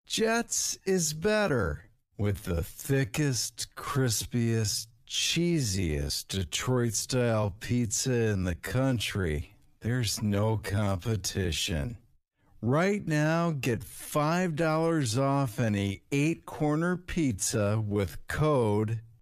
Jets is better. With the thickest, crispiest, cheesiest Detroit style pizza in the country, there's no competition. Right now, get $5 off any eight corner pizza with